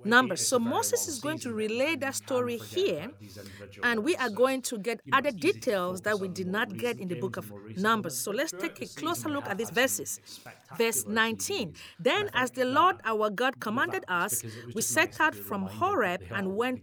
Numbers. So, Moses is going to relay that story here, and we are going to get added details that we did not get in the book of Numbers. So, let's take a closer look at these verses. Verse 19. Then, as the Lord our God commanded us, we set out from Horeb and went